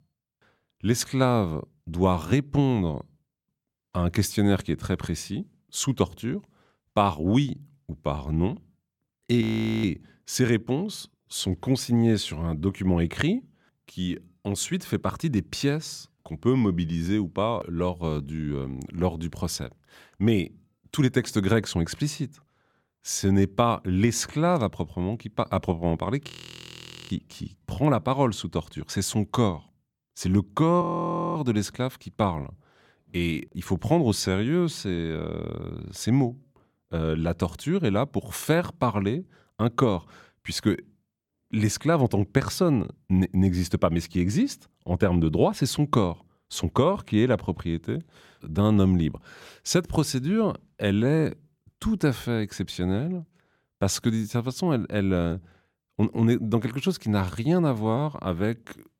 L'esclave. Doit répondre à un questionnaire qui est très précis, sous torture, par oui ou par non. Et ces réponses sont consignées sur un document écrit qui ensuite fait partie des pièces qu'on peut mobiliser ou pas lors du, euh, lors du procès. Mais tous les textes grecs sont explicites. Ce n'est pas l'esclave à proprement, qui pa- à proprement parler qui, qui prend la parole sous torture. C'est son corps. C'est le corps de l'esclave qui parle. Et il faut prendre au sérieux ces, euh, ces mots. Euh, la torture est là pour faire parler un corps, puisque l'esclave en tant que personne n'existe pas, mais ce qui existe, en termes de droit, c'est son corps, son corps qui est la propriété d'un homme libre. Cette procédure, elle est tout à fait exceptionnelle, parce que de cette façon, elle... elle euh, on est dans quelque chose qui n'a rien à voir avec